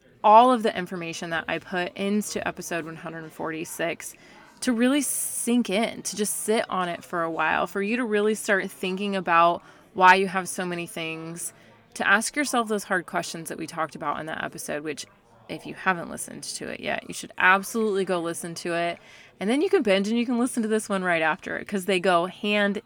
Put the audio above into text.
all of the information that I put into episode 146 to really sink in, to just sit on it for a while, for you to really start thinking about why you have so many things, to ask yourself those hard questions that we talked about in that episode, which if you haven't listened to it yet, you should absolutely go listen to it. And then you can binge and you can listen to this one right after it because they go hand